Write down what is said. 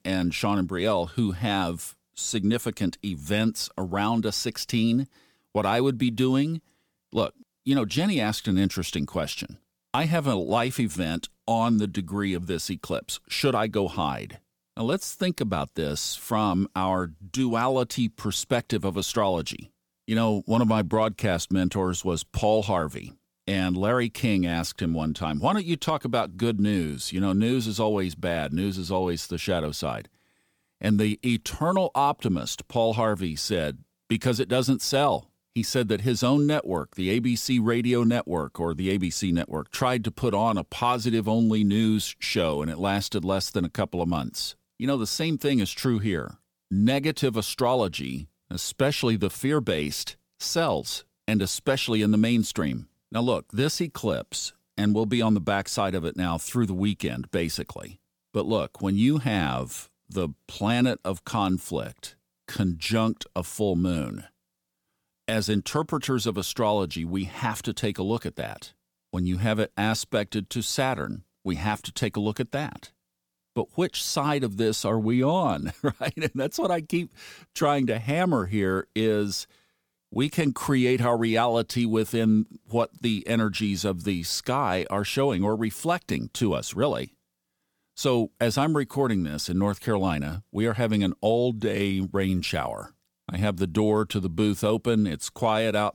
and Sean and Brielle who have significant events around a 16, what I would be doing look, you know, Jenny asked an interesting question. I have a life event on the degree of this eclipse. Should I go hide? Now, let's think about this from our duality perspective of astrology. You know, one of my broadcast mentors was Paul Harvey, and Larry King asked him one time, Why don't you talk about good news? You know, news is always bad, news is always the shadow side. And the eternal optimist, Paul Harvey, said, Because it doesn't sell. He said that his own network, the ABC Radio Network or the ABC Network, tried to put on a positive only news show, and it lasted less than a couple of months. You know, the same thing is true here. Negative astrology, especially the fear based, sells, and especially in the mainstream. Now, look, this eclipse, and we'll be on the backside of it now through the weekend, basically. But look, when you have the planet of conflict conjunct a full moon, as interpreters of astrology, we have to take a look at that. When you have it aspected to Saturn, we have to take a look at that but which side of this are we on right and that's what i keep trying to hammer here is we can create our reality within what the energies of the sky are showing or reflecting to us really so as i'm recording this in north carolina we are having an all day rain shower i have the door to the booth open it's quiet